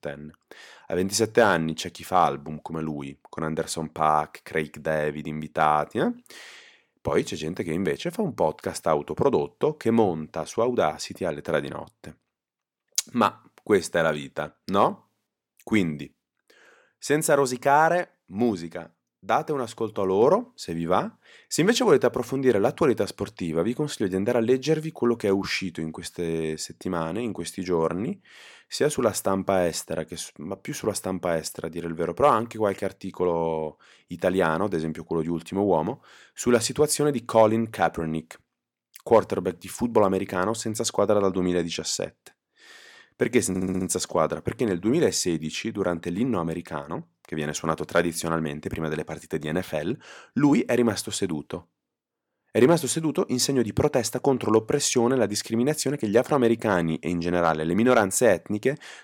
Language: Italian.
quindi 27enne. A 27 anni c'è chi fa album come lui, con Anderson Pack, Craig David invitati, eh? poi c'è gente che invece fa un podcast autoprodotto che monta su Audacity alle 3 di notte. Ma questa è la vita, no? Quindi, senza rosicare, musica, date un ascolto a loro se vi va. Se invece volete approfondire l'attualità sportiva, vi consiglio di andare a leggervi quello che è uscito in queste settimane, in questi giorni, sia sulla stampa estera, che, ma più sulla stampa estera a dire il vero, però anche qualche articolo italiano, ad esempio quello di Ultimo Uomo, sulla situazione di Colin Kaepernick, quarterback di football americano senza squadra dal 2017. Perché senza squadra? Perché nel 2016, durante l'inno americano, che viene suonato tradizionalmente prima delle partite di NFL, lui è rimasto seduto. È rimasto seduto in segno di protesta contro l'oppressione e la discriminazione che gli afroamericani e in generale le minoranze etniche